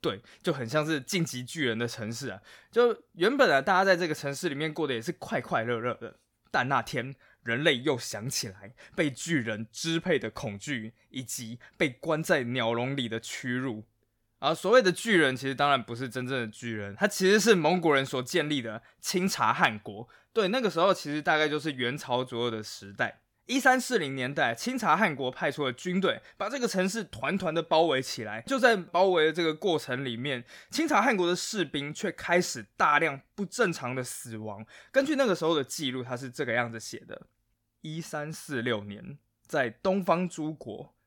对，就很像是《进击巨人》的城市啊！就原本啊，大家在这个城市里面过得也是快快乐乐的。但那天，人类又想起来被巨人支配的恐惧，以及被关在鸟笼里的屈辱。而、啊、所谓的巨人，其实当然不是真正的巨人，他其实是蒙古人所建立的清查汗国。对，那个时候其实大概就是元朝左右的时代。一三四零年代，清朝汉国派出了军队，把这个城市团团的包围起来。就在包围的这个过程里面，清朝汉国的士兵却开始大量不正常的死亡。根据那个时候的记录，他是这个样子写的：一三四六年，在东方诸国